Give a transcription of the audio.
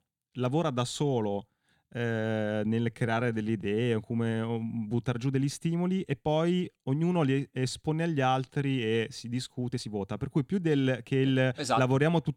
lavora da solo, nel creare delle idee come buttare giù degli stimoli e poi ognuno li espone agli altri e si discute e si vota per cui più del che il esatto. lavoriamo